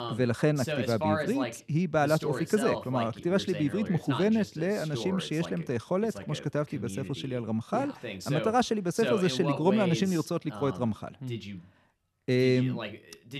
ולכן הכתיבה בעברית היא בעלת אופי כזה. כלומר, הכתיבה שלי בעברית מכוונת לאנשים שיש להם את היכולת, כמו שכתבתי בספר שלי על רמח"ל. המטרה שלי בספר זה שלגרום לאנשים לרצות לקרוא את רמח"ל. Um,